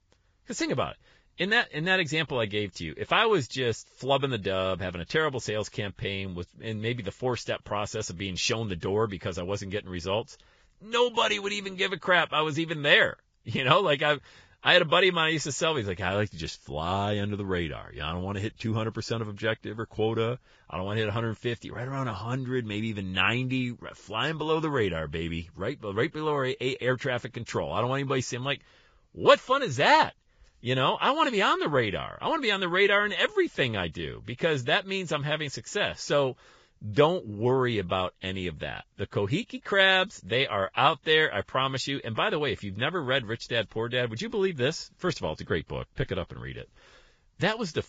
Because think about it. In that in that example I gave to you, if I was just flubbing the dub, having a terrible sales campaign, with, and maybe the four step process of being shown the door because I wasn't getting results, nobody would even give a crap I was even there. You know, like I I had a buddy of mine I used to sell. He's like, I like to just fly under the radar. Yeah, you know, I don't want to hit two hundred percent of objective or quota. I don't want to hit one hundred and fifty. Right around hundred, maybe even ninety, right, flying below the radar, baby. Right, right below our, our air traffic control. I don't want anybody to see. i like, what fun is that? You know, I want to be on the radar. I want to be on the radar in everything I do because that means I'm having success. So, don't worry about any of that. The Kohiki crabs, they are out there, I promise you. And by the way, if you've never read Rich Dad Poor Dad, would you believe this? First of all, it's a great book. Pick it up and read it. That was the